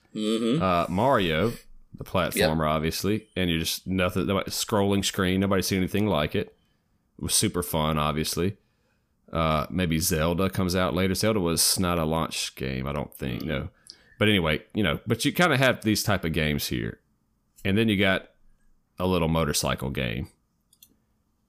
Mm-hmm. Uh, Mario. The platformer, yep. obviously, and you're just nothing like, scrolling screen. Nobody seen anything like it. it. Was super fun, obviously. Uh Maybe Zelda comes out later. Zelda was not a launch game, I don't think. No, but anyway, you know. But you kind of have these type of games here, and then you got a little motorcycle game,